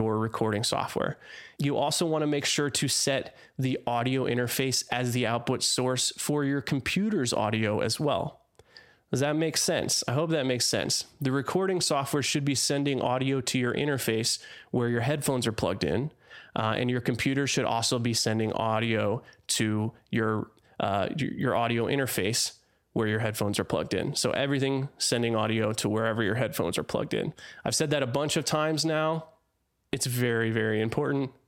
recording software. You also want to make sure to set the audio interface as the output source for your computer's audio as well. Does that make sense? I hope that makes sense. The recording software should be sending audio to your interface where your headphones are plugged in, uh, and your computer should also be sending audio to your uh your audio interface where your headphones are plugged in. So everything sending audio to wherever your headphones are plugged in. I've said that a bunch of times now. It's very very important.